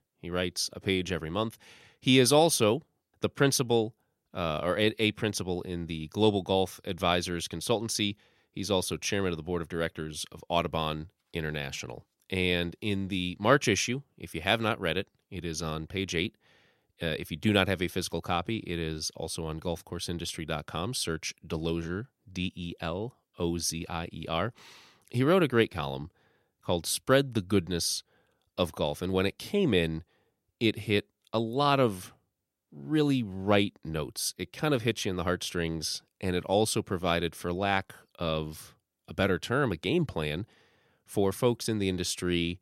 he writes a page every month. He is also the principal. Uh, or a, a principal in the Global Golf Advisors Consultancy, he's also chairman of the board of directors of Audubon International. And in the March issue, if you have not read it, it is on page eight. Uh, if you do not have a physical copy, it is also on golfcourseindustry.com. Search Delozier, D-E-L-O-Z-I-E-R. He wrote a great column called "Spread the Goodness of Golf," and when it came in, it hit a lot of. Really, write notes. It kind of hit you in the heartstrings. And it also provided, for lack of a better term, a game plan for folks in the industry